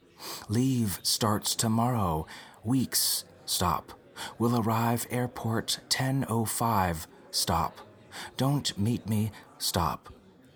Leave starts tomorrow. Weeks stop will arrive airport 1005 stop don't meet me stop